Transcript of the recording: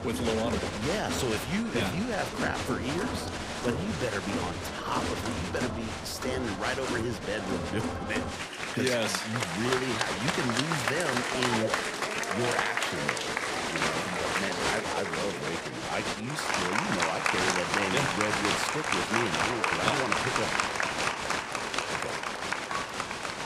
With low audible. Yeah. So if you yeah. if you have crap for ears, but you better be on top of it. You better be standing right over his bedroom doing it. Because yes. you really have you can lose them in your action there, you know? Yeah. But man, I, I love raking. I use well, you know I carry that dang yeah. redwood stick with me, and I don't because I yeah. don't want to pick up. Okay.